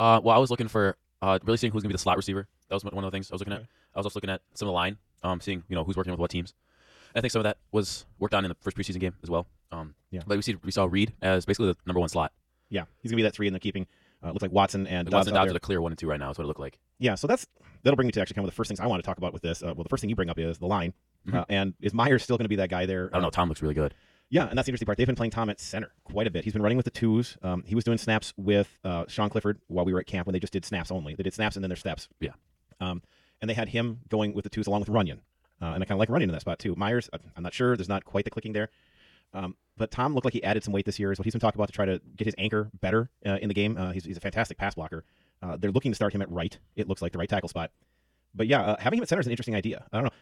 Uh, well, I was looking for uh, really seeing who's going to be the slot receiver. That was one of the things I was looking at. Okay. I was also looking at some of the line, um, seeing you know who's working with what teams, and I think some of that was worked on in the first preseason game as well. Um, yeah, but we see we saw Reed as basically the number one slot. Yeah. He's gonna be that three, in they're keeping. Uh, looks like Watson and Dobbs like Watson, and Dobbs, out Dobbs there. are the clear one and two right now. Is what it looked like. Yeah, so that's that'll bring me to actually kind of the first things I wanted to talk about with this. Uh, well, the first thing you bring up is the line, mm-hmm. uh, and is Myers still gonna be that guy there? I don't uh, know. Tom looks really good. Yeah, and that's the interesting part. They've been playing Tom at center quite a bit. He's been running with the twos. Um, he was doing snaps with uh, Sean Clifford. While we were at camp, when they just did snaps only, they did snaps and then their steps. Yeah. Um, and they had him going with the twos along with Runyon. Uh, and I kind of like Runyon in that spot too. Myers, I'm not sure. There's not quite the clicking there. Um, but Tom looked like he added some weight this year, is what he's been talking about to try to get his anchor better uh, in the game. Uh, he's, he's a fantastic pass blocker. Uh, they're looking to start him at right. It looks like the right tackle spot. But yeah, uh, having him at center is an interesting idea. I don't know.